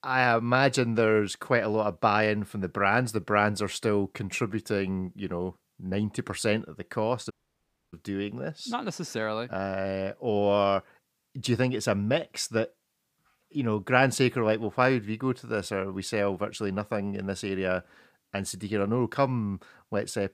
I imagine there's quite a lot of buy in from the brands. The brands are still contributing, you know, 90% of the cost of doing this. Not necessarily. Uh, or do you think it's a mix that, you know, grand sacre, like, well, why would we go to this? Or we sell virtually nothing in this area. And Sadiq, so you know, come, let's say, uh,